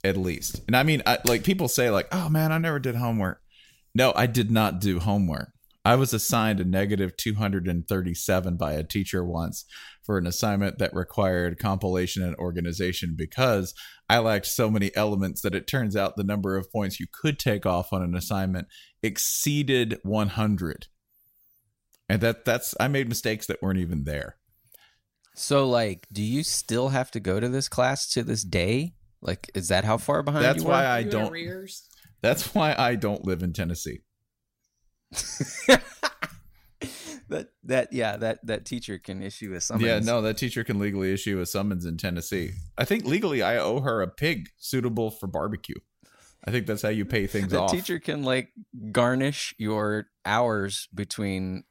at least and i mean I, like people say like oh man i never did homework no i did not do homework i was assigned a negative 237 by a teacher once for an assignment that required compilation and organization because i lacked so many elements that it turns out the number of points you could take off on an assignment exceeded 100 and that—that's I made mistakes that weren't even there. So, like, do you still have to go to this class to this day? Like, is that how far behind? That's you why are? I are you don't. That's why I don't live in Tennessee. that that yeah that that teacher can issue a summons. Yeah, no, that teacher can legally issue a summons in Tennessee. I think legally, I owe her a pig suitable for barbecue. I think that's how you pay things the off. teacher can like garnish your hours between.